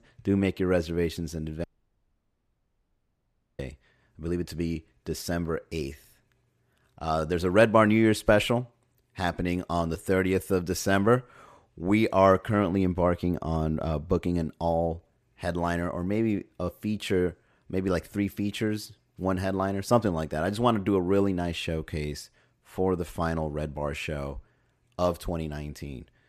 Do make your reservations and advance Sunday. I believe it to be December eighth. Uh, there's a Red Bar New Year special happening on the thirtieth of December. We are currently embarking on uh, booking an all headliner, or maybe a feature, maybe like three features. One headliner, something like that. I just want to do a really nice showcase for the final Red Bar show of